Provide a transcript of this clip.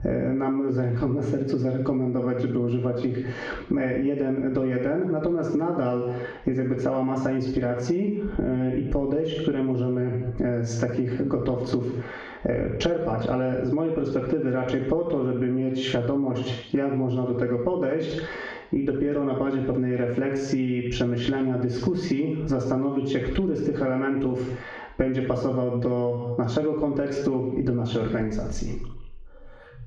nam z ręką na sercu zarekomendować, żeby używać ich jeden do jeden. Natomiast nadal jest jakby cała masa inspiracji i podejść, które możemy z takich gotowców czerpać, ale z mojej perspektywy raczej po to, żeby mieć świadomość, jak można do tego podejść. I dopiero na bazie pewnej refleksji, przemyślenia, dyskusji zastanowić się, który z tych elementów będzie pasował do naszego kontekstu i do naszej organizacji.